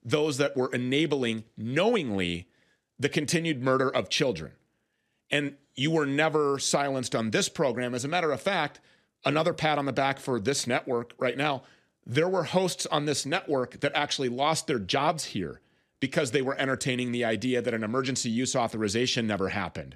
those that were enabling knowingly the continued murder of children. And you were never silenced on this program. As a matter of fact, another pat on the back for this network right now, there were hosts on this network that actually lost their jobs here because they were entertaining the idea that an emergency use authorization never happened